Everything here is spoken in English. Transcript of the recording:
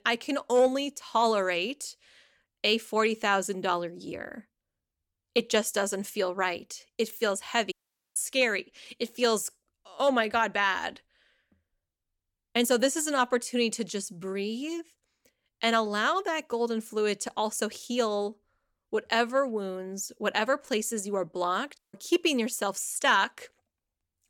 I can only tolerate a $40,000 year. It just doesn't feel right. It feels heavy. scary. It feels, oh my God, bad. And so, this is an opportunity to just breathe and allow that golden fluid to also heal whatever wounds, whatever places you are blocked or keeping yourself stuck